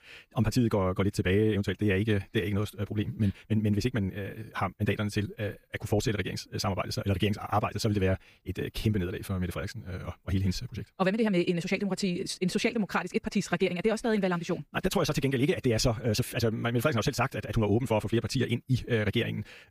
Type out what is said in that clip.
om partiet går går lidt tilbage eventuelt, det er ikke det er ikke noget problem. Men men men hvis ikke man øh, har mandaterne til øh, at kunne fortsætte regeringssamarbejdet, øh, eller regeringsarbejde, så vil det være et øh, kæmpe nederlag for Mette Frederiksen øh, og hele hendes øh, projekt. Og hvad med det her med en socialdemokrati? En socialdemokratisk etpartis regering? Er det også stadig en valgambition? Nej, der tror jeg så til gengæld ikke, at det er så... Øh, så altså Mette Frederiksen har jo selv sagt, at, at hun var åben for at få flere partier ind i øh, regeringen.